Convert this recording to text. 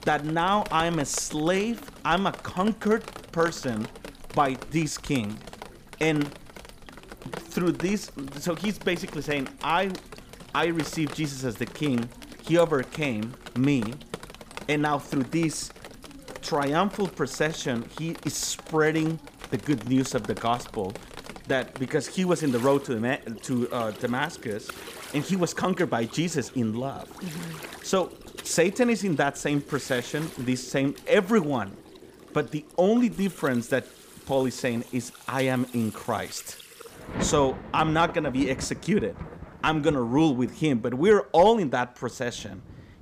that now I'm a slave, I'm a conquered person by this king. And through this, so he's basically saying, I I received Jesus as the King, He overcame me, and now through this triumphal procession, he is spreading the good news of the gospel. That because he was in the road to to uh, Damascus and he was conquered by Jesus in love, mm-hmm. so Satan is in that same procession. This same everyone, but the only difference that Paul is saying is I am in Christ, so I'm not gonna be executed. I'm gonna rule with him. But we're all in that procession.